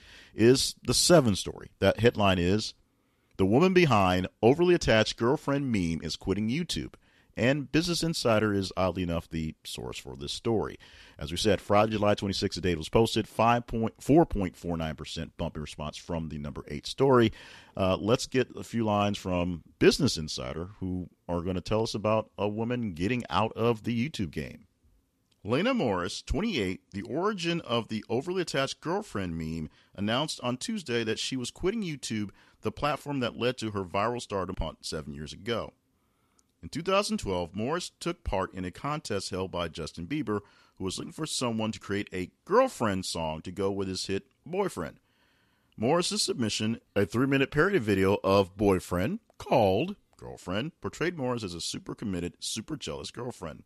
is the seven story. That headline is The woman behind overly attached girlfriend meme is quitting YouTube. And Business Insider is oddly enough the source for this story. As we said, Friday, July 26th, the date was posted. Five point four point four nine percent bump in response from the number eight story. Uh, let's get a few lines from Business Insider, who are going to tell us about a woman getting out of the YouTube game. Lena Morris, 28, the origin of the overly attached girlfriend meme, announced on Tuesday that she was quitting YouTube, the platform that led to her viral start upon seven years ago. In 2012, Morris took part in a contest held by Justin Bieber, who was looking for someone to create a girlfriend song to go with his hit Boyfriend. Morris's submission, a three minute parody video of Boyfriend, called Girlfriend, portrayed Morris as a super committed, super jealous girlfriend.